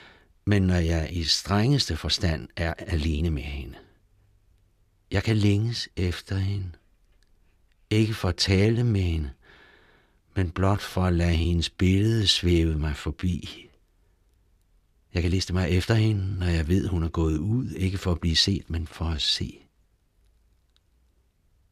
men når jeg i strengeste forstand er alene med hende. Jeg kan længes efter hende. Ikke for at tale med hende, men blot for at lade hendes billede svæve mig forbi. Jeg kan liste mig efter hende, når jeg ved, hun er gået ud, ikke for at blive set, men for at se.